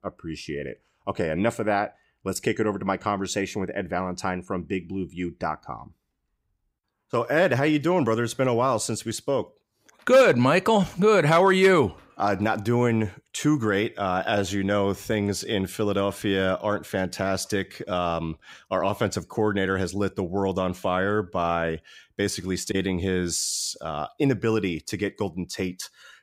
appreciate it. Okay, enough of that. Let's kick it over to my conversation with Ed Valentine from bigblueview.com. So Ed, how you doing, brother? It's been a while since we spoke. Good, Michael. Good. How are you? Uh, not doing too great. Uh, as you know, things in Philadelphia aren't fantastic. Um, our offensive coordinator has lit the world on fire by basically stating his uh, inability to get Golden Tate